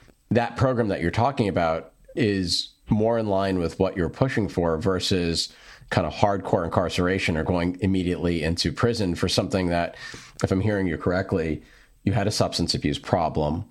that program that you're talking about is more in line with what you're pushing for versus kind of hardcore incarceration or going immediately into prison for something that if i'm hearing you correctly you had a substance abuse problem